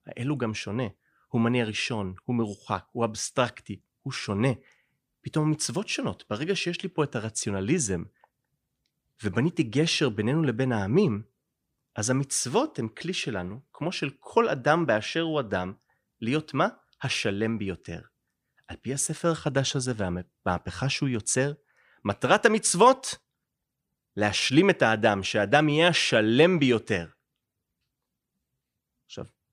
האלו גם שונה. הוא מניע ראשון, הוא מרוחק, הוא אבסטרקטי, הוא שונה. פתאום המצוות שונות. ברגע שיש לי פה את הרציונליזם, ובניתי גשר בינינו לבין העמים, אז המצוות הן כלי שלנו, כמו של כל אדם באשר הוא אדם. להיות מה? השלם ביותר. על פי הספר החדש הזה והמהפכה שהוא יוצר, מטרת המצוות להשלים את האדם, שהאדם יהיה השלם ביותר. עכשיו,